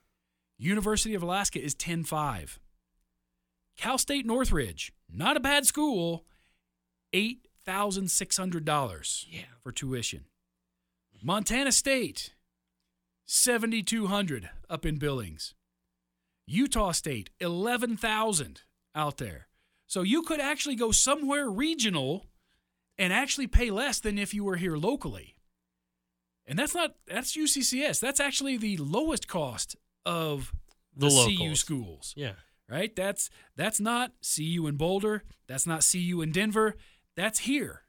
University of Alaska is ten five Cal State Northridge, not a bad school, eight. Thousand six hundred dollars yeah. for tuition. Montana State, seventy two hundred up in Billings. Utah State, eleven thousand out there. So you could actually go somewhere regional and actually pay less than if you were here locally. And that's not that's UCCS. That's actually the lowest cost of the, the CU cost. schools. Yeah, right. That's that's not CU in Boulder. That's not CU in Denver. That's here,